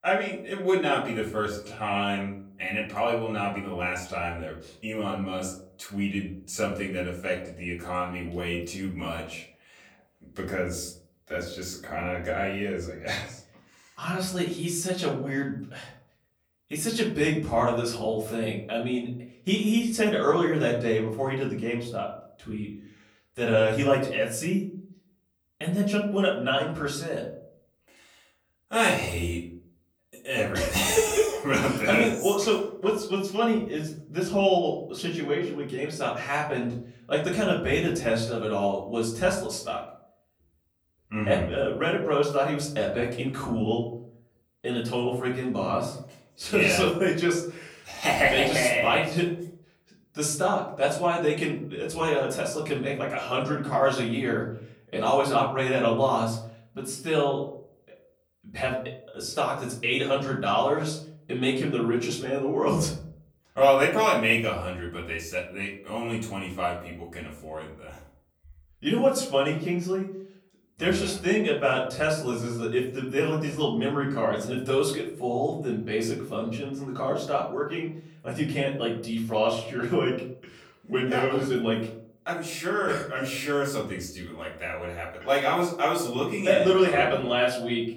I mean, it would not be the first time, and it probably will not be the last time that Elon Musk tweeted something that affected the economy way too much because that's just the kind of guy he is i guess honestly he's such a weird he's such a big part of this whole thing i mean he he said earlier that day before he did the gamestop tweet that uh he liked etsy and that junk went up 9% i hate everything I mean, well, so what's what's funny is this whole situation with GameStop happened. Like the kind of beta test of it all was Tesla stock. Mm-hmm. Ep- uh, Reddit Bros thought he was epic and cool, and a total freaking boss. So, yeah. so they just they just spiked it, the stock. That's why they can. That's why a Tesla can make like hundred cars a year and always operate at a loss, but still have a stock that's eight hundred dollars. And make him the richest man in the world. Oh, well, they probably make a hundred, but they set, they only twenty five people can afford the. You know what's funny, Kingsley? What There's this thing about Teslas is that if the, they have like these little memory cards, and if those get full, then basic functions in the car stop working. Like you can't like defrost your like windows yeah, and like. I'm sure. I'm sure something stupid like that would happen. Like I was. I was looking. That at, literally um... happened last week.